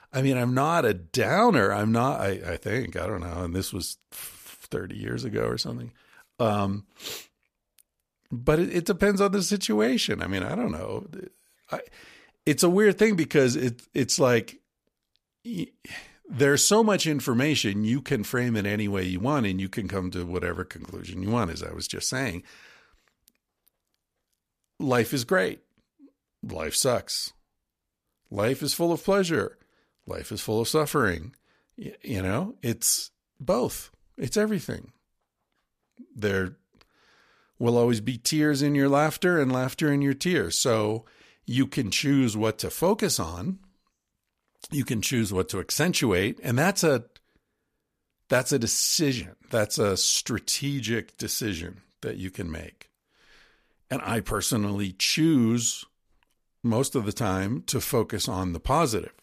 i mean i'm not a downer i'm not i, I think i don't know and this was 30 years ago or something um but it, it depends on the situation i mean i don't know it, I, it's a weird thing because it it's like y- there's so much information, you can frame it any way you want, and you can come to whatever conclusion you want, as I was just saying. Life is great. Life sucks. Life is full of pleasure. Life is full of suffering. You know, it's both, it's everything. There will always be tears in your laughter and laughter in your tears. So you can choose what to focus on you can choose what to accentuate and that's a that's a decision that's a strategic decision that you can make and i personally choose most of the time to focus on the positive